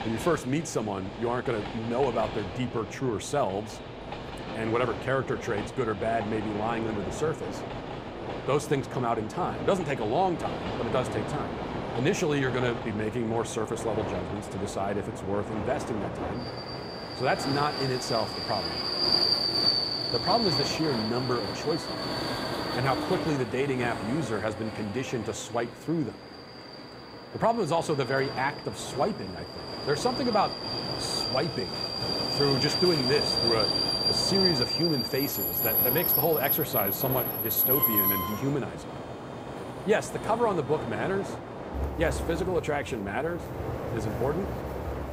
when you first meet someone you aren't going to know about their deeper truer selves and whatever character traits good or bad may be lying under the surface those things come out in time it doesn't take a long time but it does take time Initially, you're going to be making more surface level judgments to decide if it's worth investing that time. So, that's not in itself the problem here. The problem is the sheer number of choices and how quickly the dating app user has been conditioned to swipe through them. The problem is also the very act of swiping, I think. There's something about swiping through just doing this, through a, a series of human faces, that, that makes the whole exercise somewhat dystopian and dehumanizing. Yes, the cover on the book matters yes physical attraction matters is important